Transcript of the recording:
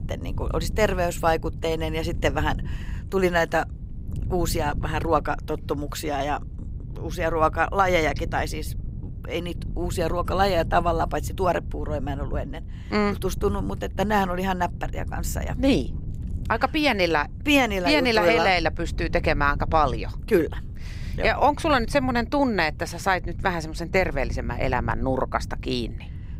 niin kuin olisi terveysvaikutteinen ja sitten vähän tuli näitä uusia vähän ruokatottumuksia ja uusia ruokalajejakin, tai siis ei niitä uusia ruokalajeja tavallaan, paitsi tuore puuroja en ollut ennen tutustunut, mm. mutta että oli ihan näppäriä kanssa. Ja... Niin. Aika pienillä, pienillä, pienillä heleillä pystyy tekemään aika paljon. Kyllä. Jo. Ja onko sulla nyt semmoinen tunne, että sä sait nyt vähän semmoisen terveellisemmän elämän nurkasta kiinni?